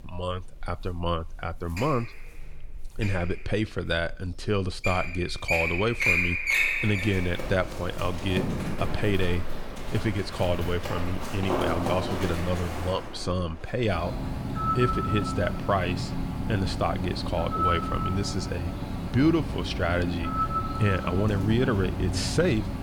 month after month after month and have it pay for that until the stock gets called away from me. And again, at that point I'll get a payday if it gets called away from me anyway. I'll also get another lump sum payout if it hits that price and the stock gets called away from I me mean, this is a beautiful strategy and i want to reiterate it's safe